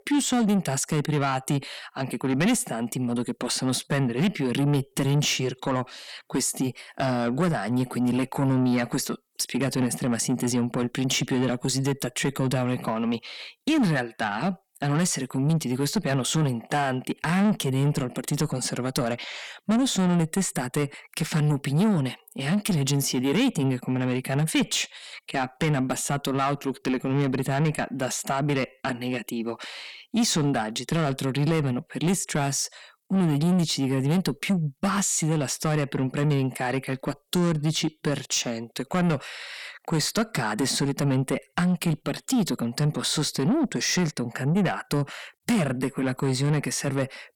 più soldi in tasca ai privati, anche quelli benestanti, in modo che possano spendere di più e rimettere in circolo questi uh, guadagni e quindi l'economia. Questo, spiegato in estrema sintesi, è un po' il principio della cosiddetta trickle-down economy. In realtà. A non essere convinti di questo piano sono in tanti, anche dentro il partito conservatore, ma lo sono le testate che fanno opinione e anche le agenzie di rating, come l'americana Fitch, che ha appena abbassato l'outlook dell'economia britannica da stabile a negativo. I sondaggi, tra l'altro, rilevano per l'Istrasse uno degli indici di gradimento più bassi della storia per un premio in carica è il 14% e quando questo accade solitamente anche il partito che un tempo ha sostenuto e scelto un candidato perde quella coesione che serve